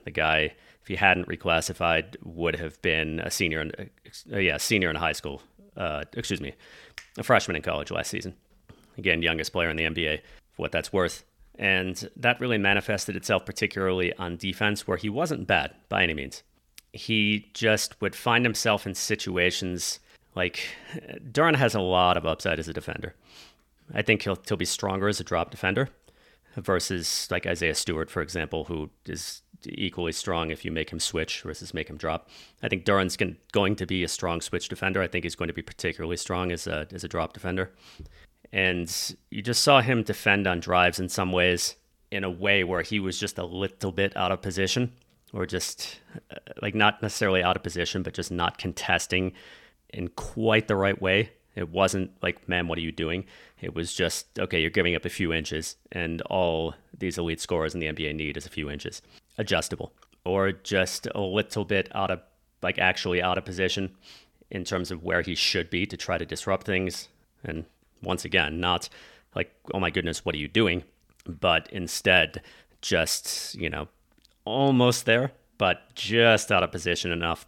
the guy. If he hadn't reclassified, would have been a senior, in, uh, yeah, senior in high school. Uh, excuse me, a freshman in college last season. Again, youngest player in the NBA, for what that's worth. And that really manifested itself, particularly on defense, where he wasn't bad by any means. He just would find himself in situations like. Durant has a lot of upside as a defender. I think he'll he'll be stronger as a drop defender, versus like Isaiah Stewart, for example, who is. Equally strong if you make him switch versus make him drop. I think Duran's going to be a strong switch defender. I think he's going to be particularly strong as a, as a drop defender. And you just saw him defend on drives in some ways in a way where he was just a little bit out of position, or just uh, like not necessarily out of position, but just not contesting in quite the right way. It wasn't like, man, what are you doing? It was just, okay, you're giving up a few inches, and all these elite scorers in the NBA need is a few inches. Adjustable or just a little bit out of, like, actually out of position in terms of where he should be to try to disrupt things. And once again, not like, oh my goodness, what are you doing? But instead, just, you know, almost there, but just out of position enough